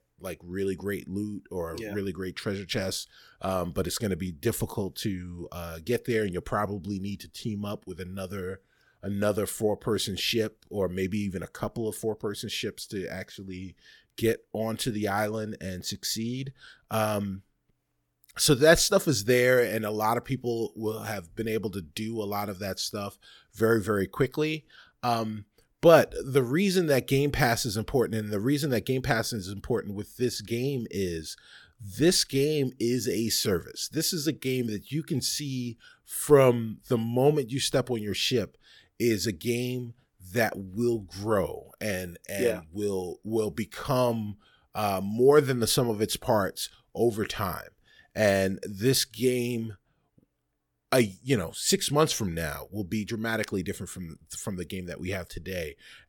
like really great loot or yeah. really great treasure chests. Um, but it's gonna be difficult to uh, get there and you'll probably need to team up with another another four person ship or maybe even a couple of four person ships to actually get onto the island and succeed. Um so that stuff is there and a lot of people will have been able to do a lot of that stuff very, very quickly. Um but the reason that game pass is important and the reason that game pass is important with this game is this game is a service this is a game that you can see from the moment you step on your ship is a game that will grow and, and yeah. will, will become uh, more than the sum of its parts over time and this game a, you know six months from now will be dramatically different from from the game that we have today.